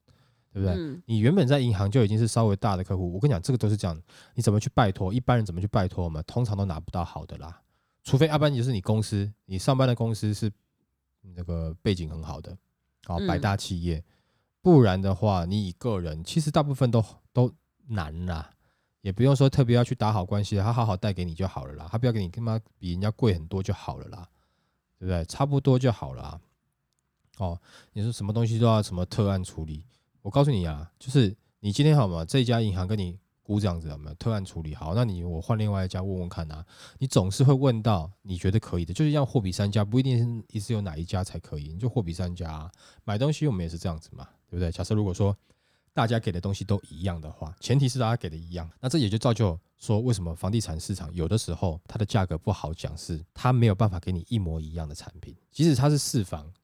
，对不对？你原本在银行就已经是稍微大的客户。我跟你讲，这个都是这样。你怎么去拜托？一般人怎么去拜托？我们通常都拿不到好的啦。除非阿班，你就是你公司，你上班的公司是那个背景很好的啊，百大企业。不然的话，你以个人，其实大部分都都。难啦，也不用说特别要去打好关系，他好好带给你就好了啦，他不要给你他妈比人家贵很多就好了啦，对不对？差不多就好了、啊。哦，你说什么东西都要什么特案处理，我告诉你啊，就是你今天好吗？这家银行跟你鼓掌子么样？特案处理好，那你我换另外一家问问看啊。你总是会问到你觉得可以的，就是要货比三家，不一定是有哪一家才可以，你就货比三家、啊。买东西我们也是这样子嘛，对不对？假设如果说。大家给的东西都一样的话，前提是大家给的一样，那这也就造就说为什么房地产市场有的时候它的价格不好讲，是它没有办法给你一模一样的产品。即使它是四房